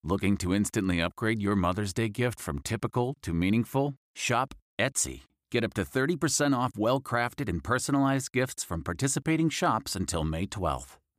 Looking to instantly upgrade your Mother's Day gift from typical to meaningful? Shop Etsy. Get up to thirty percent off well-crafted and personalized gifts from participating shops until May twelfth.